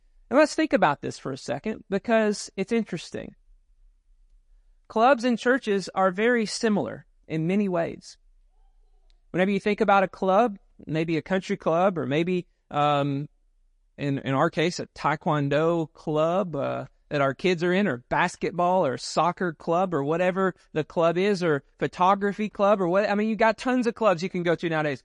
And let's think about this for a second because it's interesting. Clubs and churches are very similar in many ways. Whenever you think about a club, maybe a country club, or maybe um, in, in our case, a taekwondo club uh, that our kids are in, or basketball, or soccer club, or whatever the club is, or photography club, or what I mean, you got tons of clubs you can go to nowadays.